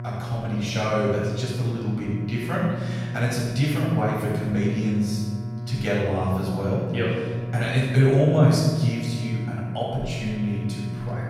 a comedy show that's just a little bit different. And it's a different way for comedians to get a laugh as well. Yep. And it, it almost gives you an opportunity to